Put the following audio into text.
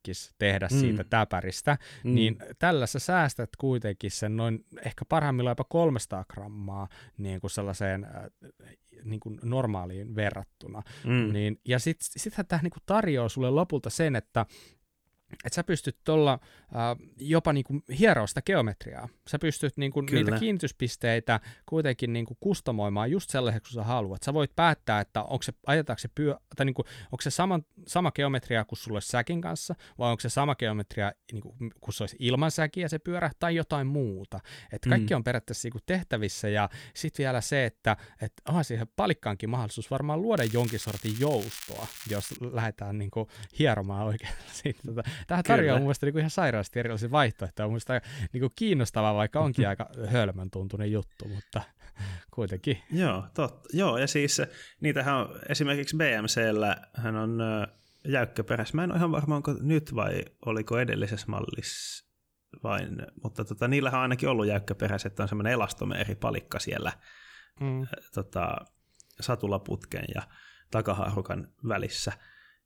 tehdä siitä mm. täpäristä, mm. niin tällä sä säästät kuitenkin sen noin ehkä parhaimmillaan jopa 300 grammaa niin kuin sellaiseen niin kuin normaaliin verrattuna. Niin, mm. ja sittenhän tämä tarjoaa sulle lopulta sen, että että sä pystyt tuolla äh, jopa niinku hierosta geometriaa. Sä pystyt kuin niinku niitä kiinnityspisteitä kuitenkin niinku kustomoimaan just sellaiseksi, kun sä haluat. Sä voit päättää, että onko se, onko niinku, sama, sama geometria kuin sulla säkin kanssa, vai onko se sama geometria, niinku, kun se olisi ilman säkiä se pyörä, tai jotain muuta. Et kaikki mm. on periaatteessa niinku tehtävissä, ja sitten vielä se, että et onhan siihen palikkaankin mahdollisuus varmaan luoda jonkin sortin joustoa, jos lähdetään niinku hieromaan oikein siitä, Tähän tarjoaa mun mielestä ihan sairaasti erilaisia vaihtoehtoja. On mielestäni niin kiinnostavaa, vaikka onkin aika hölmön tuntunut juttu, mutta kuitenkin. Joo, totta. Joo, ja siis on esimerkiksi BMCllä, hän on jäykköperässä. Mä en ole ihan varma, onko nyt vai oliko edellisessä mallissa vain, mutta tota, niillähän on ainakin ollut jäykköperässä, että on semmoinen elastomeeri palikka siellä mm. tota, satulaputken ja takaharukan välissä.